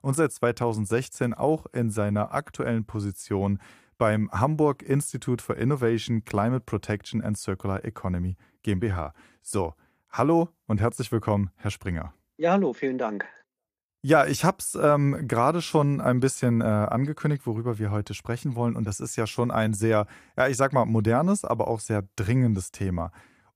und seit 2016 auch in seiner aktuellen Position beim Hamburg Institute for Innovation, Climate Protection and Circular Economy, GmbH. So, hallo und herzlich willkommen, Herr Springer. Ja, hallo, vielen Dank. Ja, ich habe es ähm, gerade schon ein bisschen äh, angekündigt, worüber wir heute sprechen wollen. Und das ist ja schon ein sehr, ja, ich sag mal, modernes, aber auch sehr dringendes Thema.